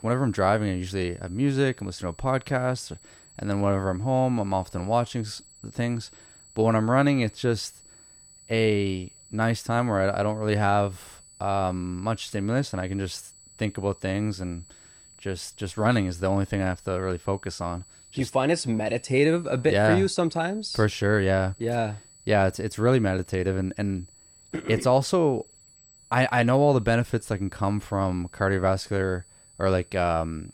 whenever I'm driving, I usually have music. I'm listening to a podcast. Or, and then whenever I'm home, I'm often watching things. But when I'm running, it's just a nice time where I, I don't really have um, much stimulus and I can just think about things and just, just running is the only thing I have to really focus on. Just, Do you find it's meditative a bit yeah, for you sometimes? For sure, yeah. Yeah. Yeah, it's it's really meditative and, and it's also I, I know all the benefits that can come from cardiovascular or like um,